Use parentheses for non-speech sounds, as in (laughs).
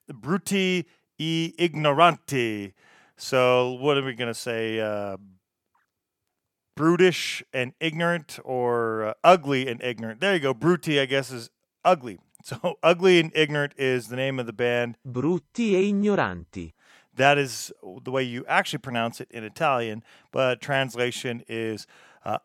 bruti e ignoranti so what are we going to say uh, brutish and ignorant or uh, ugly and ignorant there you go bruti i guess is ugly so (laughs) ugly and ignorant is the name of the band bruti e ignoranti that is the way you actually pronounce it in Italian. But translation is